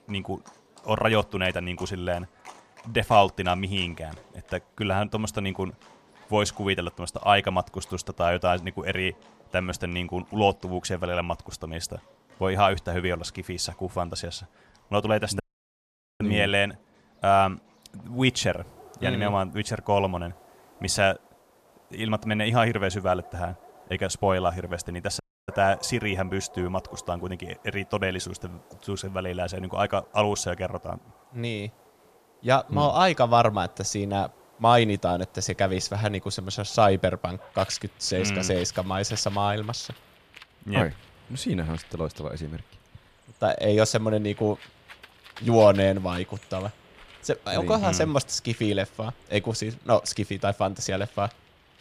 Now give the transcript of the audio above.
niinku, on rajoittuneita niin silleen defaulttina mihinkään. Että kyllähän tuommoista niinku, voisi kuvitella aikamatkustusta tai jotain niinku, eri tämmöisten niin ulottuvuuksien välillä matkustamista. Voi ihan yhtä hyvin olla Skifissä kuin fantasiassa. Mulla tulee tästä Nii. mieleen äh, Witcher ja Nii. nimenomaan Witcher 3 missä ilman, että menee ihan hirveän syvälle tähän, eikä spoilaa hirveästi, niin tässä tämä Sirihän pystyy matkustamaan kuitenkin eri todellisuuden välillä, se niin aika alussa jo kerrotaan. Niin. Ja mä hmm. oon aika varma, että siinä mainitaan, että se kävisi vähän niin kuin semmoisessa Cyberpunk 27.7. maisessa hmm. maailmassa. joo yep. No siinähän on sitten loistava esimerkki. Mutta ei ole semmoinen niin juoneen vaikuttava. Se, onkohan hmm. semmoista skifi-leffaa? Ei, siis, no skifi- tai fantasia-leffaa,